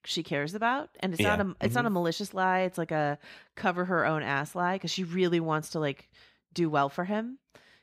she cares about. And it's yeah. not a, it's mm-hmm. not a malicious lie. It's like a cover her own ass lie, cause she really wants to like do well for him,